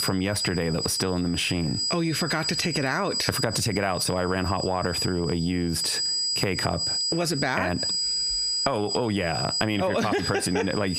from yesterday that was still in the machine. Oh, you forgot to take it out. I forgot to take it out, so I ran hot water through a used K cup. Was it bad? And... Oh, oh yeah. I mean, if oh. you're a coffee person, you know,